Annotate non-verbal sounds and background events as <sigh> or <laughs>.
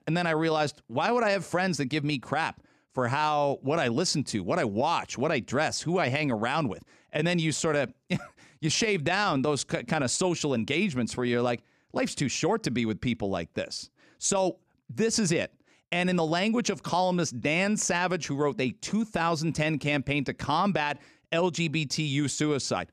and then i realized why would i have friends that give me crap for how what i listen to what i watch what i dress who i hang around with and then you sort of <laughs> you shave down those c- kind of social engagements where you're like life's too short to be with people like this so this is it and in the language of columnist dan savage who wrote a 2010 campaign to combat lgbtu suicide